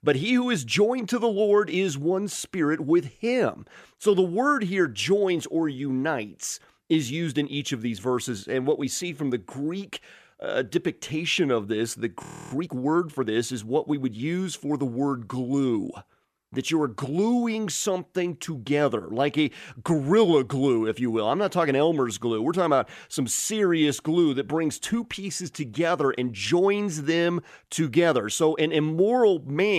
but he who is joined to the Lord is one spirit with him. So the word here joins or unites is used in each of these verses. And what we see from the Greek uh, depictation of this, the Greek word for this is what we would use for the word glue. That you are gluing something together, like a gorilla glue, if you will. I'm not talking Elmer's glue. We're talking about some serious glue that brings two pieces together and joins them together. So, an immoral